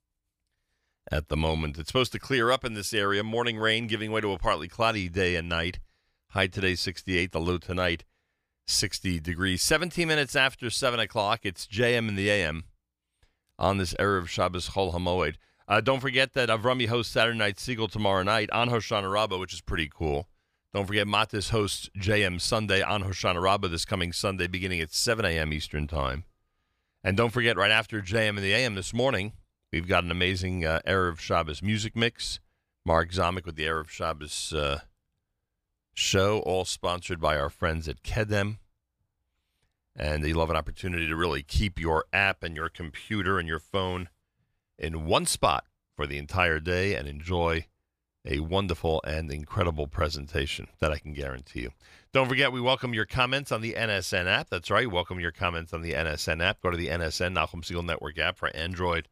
At the moment, it's supposed to clear up in this area. Morning rain giving way to a partly cloudy day and night. High today, 68. The low tonight, 60 degrees. 17 minutes after 7 o'clock, it's JM in the AM on this erev of Shabbos Chol HaMoed. Uh, don't forget that Avrami hosts Saturday Night Seagull tomorrow night on Hoshana Rabba, which is pretty cool. Don't forget Matis hosts JM Sunday on Hoshana Rabba this coming Sunday beginning at 7 a.m. Eastern Time. And don't forget right after JM and the a.m. this morning, we've got an amazing uh, Erev Shabbos music mix. Mark Zamek with the Erev Shabbos uh, show, all sponsored by our friends at Kedem. And they love an opportunity to really keep your app and your computer and your phone in one spot for the entire day and enjoy a wonderful and incredible presentation that i can guarantee you don't forget we welcome your comments on the nsn app that's right welcome your comments on the nsn app go to the nsn malcolm Segal network app for android